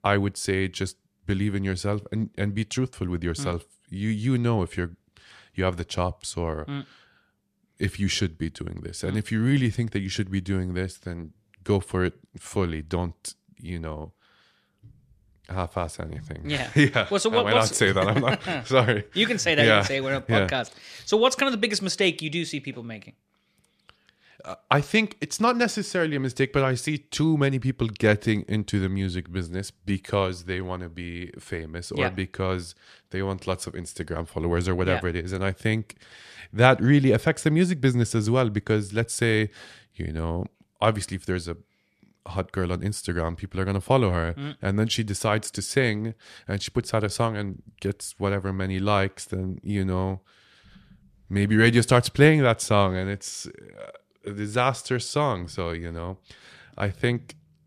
i would say just believe in yourself and and be truthful with yourself mm. you you know if you're you have the chops or mm. if you should be doing this and mm. if you really think that you should be doing this then go for it fully don't you know Half uh, ass anything, yeah. Yeah, well, so why not say that? I'm not sorry, you can say that. Yeah. You can say we're a yeah. podcast. So, what's kind of the biggest mistake you do see people making? Uh, I think it's not necessarily a mistake, but I see too many people getting into the music business because they want to be famous or yeah. because they want lots of Instagram followers or whatever yeah. it is, and I think that really affects the music business as well. Because, let's say, you know, obviously, if there's a hot girl on Instagram people are going to follow her mm. and then she decides to sing and she puts out a song and gets whatever many likes then you know maybe radio starts playing that song and it's a disaster song so you know I think